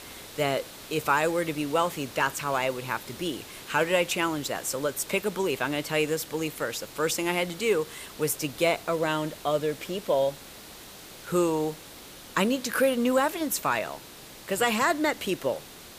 that. If I were to be wealthy, that's how I would have to be. How did I challenge that? So let's pick a belief. I'm going to tell you this belief first. The first thing I had to do was to get around other people who I need to create a new evidence file because I had met people